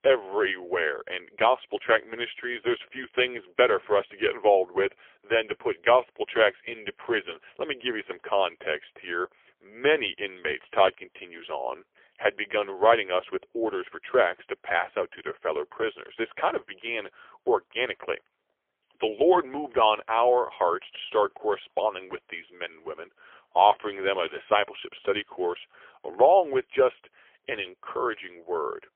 Everywhere. And gospel tract ministries, there's few things better for us to get involved with than to put gospel tracts into prison. Let me give you some context here. Many inmates, Todd continues on, had begun writing us with orders for tracts to pass out to their fellow prisoners. This kind of began organically. The Lord moved on our hearts to start corresponding with these men and women, offering them a discipleship study course, along with just an encouraging word